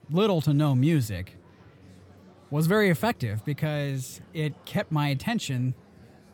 little to no music was very effective because it kept my attention